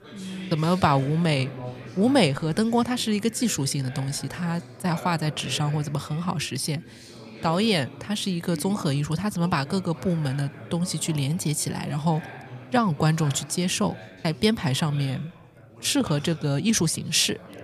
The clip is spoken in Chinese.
、怎么把舞美、舞美和灯光，它是一个技术性的东西，它在画在纸上或者怎么很好实现。导演它是一个综合艺术，它怎么把各个部门的东西去连接起来，然后让观众去接受，在编排上面。适合这个艺术形式、嗯